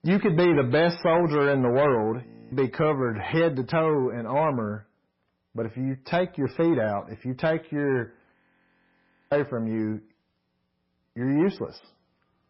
you could be the best soldier in the world could be covered head to toe in armor but if you take your feet out if you take your away from you you're useless.